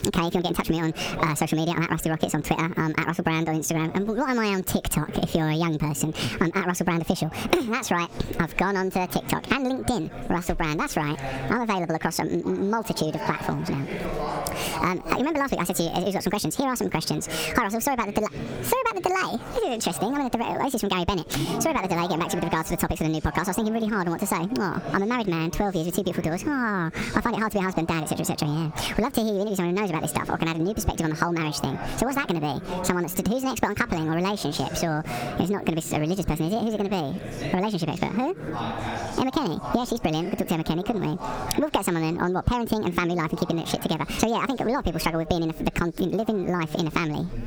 if you want to get in touch with me on uh, social media, I'm at Rusty Rockets on Twitter. I'm at Russell Brand on Instagram. And what am I on TikTok if you're a young person? I'm at Russell Brand Official. That's right, I've gone on to TikTok and LinkedIn, Russell Brand. That's right. I'm available across a m- multitude of platforms now. Um, remember last week I said to you, who's got some questions? Here are some questions. Hi, Russell. Sorry about the del- Sorry about the delay. This is interesting. I in am this is from Gary Bennett. Sorry about the delay getting back to you with the regards to the topics for the new podcast. I was thinking really hard on what to say. Oh, I'm a married man, twelve years with two beautiful daughters. Oh, I find it hard to be a husband, dad, et cetera. Et cetera. Yeah, would love to hear you interview someone who knows about this stuff or can add a new perspective on the whole marriage thing. So, what's that going to be? Someone that's to, who's an expert on coupling or relationships? Or you know, it's not going to be a religious person, is it? Who's it going to be? A relationship expert? Who? Huh? Emma Kenny. Yeah, she's brilliant. We could talk to Emma Kenny, couldn't we? We'll get someone then on what parenting and family life and keeping that shit together. So, yeah, I think a lot of people struggle with being in a, the con, you know, living life in a family